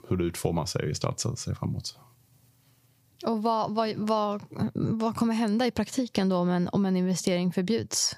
hur det utformar sig i start- och gestaltar sig framåt. Och vad, vad, vad, vad kommer hända i praktiken då, om en, om en investering förbjuds?